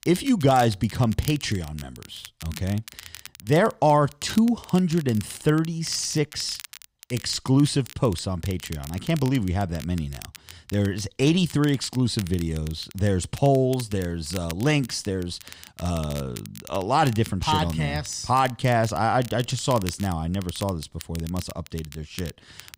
if you guys become Patreon members, okay, mm-hmm. there are 236. Exclusive posts on Patreon. I can't believe we have that many now. There's 83 exclusive videos. There's polls. There's uh, links. There's uh, a lot of different podcasts. Shit on the podcast. I, I, I just saw this now. I never saw this before. They must have updated their shit.